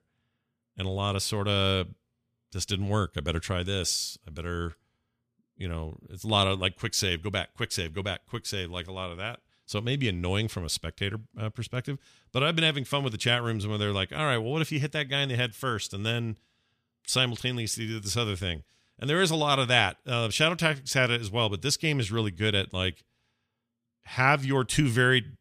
And a lot of sort of, this didn't work. I better try this. I better, you know, it's a lot of like quick save, go back, quick save, go back, quick save, like a lot of that. So it may be annoying from a spectator uh, perspective, but I've been having fun with the chat rooms where they're like, "All right, well, what if you hit that guy in the head first and then simultaneously so you do this other thing?" And there is a lot of that. Uh, Shadow Tactics had it as well, but this game is really good at like have your two very